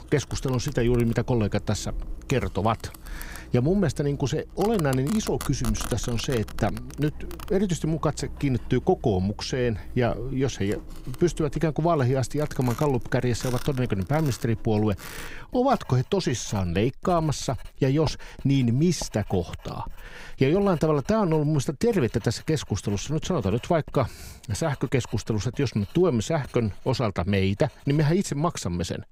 keskustelun sitä juuri, mitä kollegat tässä kertovat. Ja mun mielestä niin kuin se olennainen iso kysymys tässä on se, että nyt erityisesti mun katse kiinnittyy kokoomukseen, ja jos he Pystyvät ikään kuin valheasti jatkamaan Kallup kärjessä, ovat todennäköinen pääministeripuolue, ovatko he tosissaan leikkaamassa ja jos niin, mistä kohtaa. Ja jollain tavalla tämä on ollut minusta tervettä tässä keskustelussa. Nyt sanotaan nyt vaikka sähkökeskustelussa, että jos me tuemme sähkön osalta meitä, niin mehän itse maksamme sen.